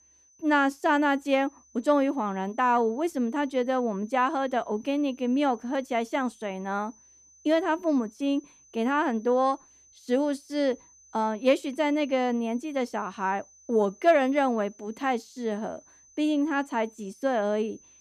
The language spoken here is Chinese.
。那刹那间，我终于恍然大悟，为什么他觉得我们家喝的 Organic Milk 喝起来像水呢？因为他父母亲给他很多食物是，是呃，也许在那个年纪的小孩，我个人认为不太适合，毕竟他才几岁而已